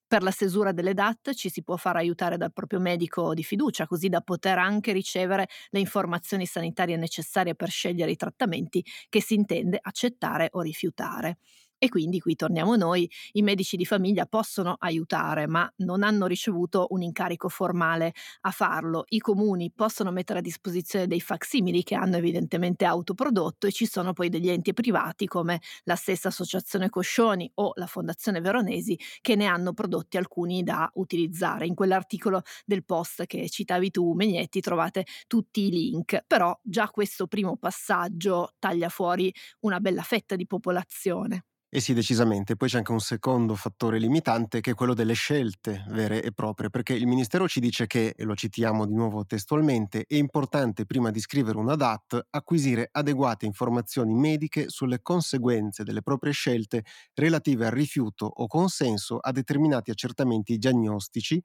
Per la stesura delle DAT ci si può far aiutare dal proprio medico di fiducia, così da poter anche ricevere le informazioni sanitarie necessarie per scegliere i trattamenti che si intende accettare o rifiutare. E quindi qui torniamo noi, i medici di famiglia possono aiutare ma non hanno ricevuto un incarico formale a farlo, i comuni possono mettere a disposizione dei facsimili che hanno evidentemente autoprodotto e ci sono poi degli enti privati come la stessa associazione Coscioni o la fondazione Veronesi che ne hanno prodotti alcuni da utilizzare, in quell'articolo del post che citavi tu Megnetti trovate tutti i link, però già questo primo passaggio taglia fuori una bella fetta di popolazione. E eh sì, decisamente. Poi c'è anche un secondo fattore limitante che è quello delle scelte vere e proprie, perché il Ministero ci dice che, e lo citiamo di nuovo testualmente, è importante prima di scrivere una DAT acquisire adeguate informazioni mediche sulle conseguenze delle proprie scelte relative al rifiuto o consenso a determinati accertamenti diagnostici,